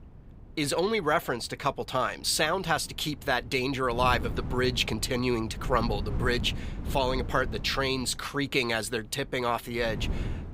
is only referenced a couple times. Sound has to keep that danger alive of the bridge continuing to crumble, the bridge falling apart, the trains creaking as they're tipping off the edge.